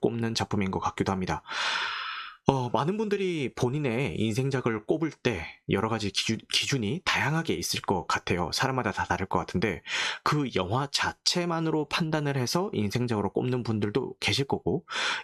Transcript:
작품인 것 같기도 합니다. 어, 많은 분들이 본인의 인생작을 꼽을 때 여러 가지 기준, 기준이 다양하게 있을 것 같아요. 사람마다 다 다를 것 같은데 그 영화 자체만으로 판단을 해서 인생작으로 꼽는 분들도 계실 거고